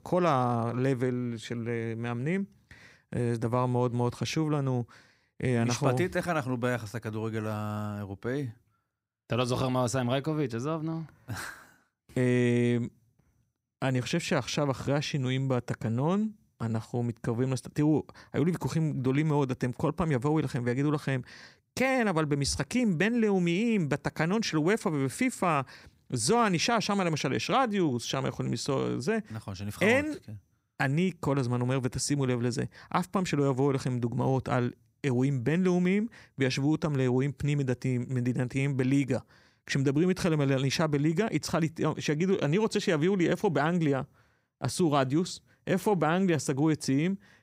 כל ה של מאמנים. זה דבר מאוד מאוד חשוב לנו. Uh, משפטית, אנחנו... איך אנחנו ביחס לכדורגל האירופאי? אתה לא זוכר מה עשה עם רייקוביץ', עזוב, נו. No? uh, אני חושב שעכשיו, אחרי השינויים בתקנון, אנחנו מתקרבים לעשות, תראו, היו לי ויכוחים גדולים מאוד, אתם כל פעם יבואו אליכם ויגידו לכם, כן, אבל במשחקים בינלאומיים, בתקנון של ופא ובפיפא, זו הענישה, שם למשל יש רדיוס, שם יכולים לנסוע את זה. נכון, אין... שנבחרות, כן. אני כל הזמן אומר, ותשימו לב לזה, אף פעם שלא יבואו אליכם דוגמאות על... אירועים בינלאומיים וישוו אותם לאירועים פנים-מדינתיים בליגה. כשמדברים איתך על ענישה בליגה, היא צריכה שיגידו, אני רוצה שיביאו לי איפה באנגליה עשו רדיוס, איפה באנגליה סגרו יציאים,